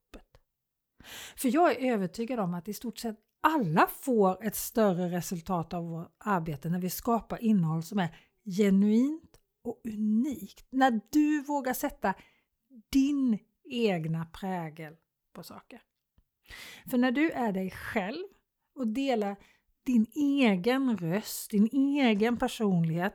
För jag är övertygad om att i stort sett alla får ett större resultat av vårt arbete när vi skapar innehåll som är genuint och unikt. När du vågar sätta din egna prägel på saker. För när du är dig själv och delar din egen röst, din egen